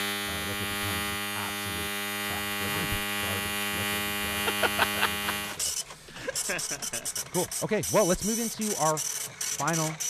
uh, Let There Be Carnage, was absolute. Trash, Let garbage, there be garbage. Let there be garbage. Is what that movie is. So, cool. Okay. Well, let's move into our final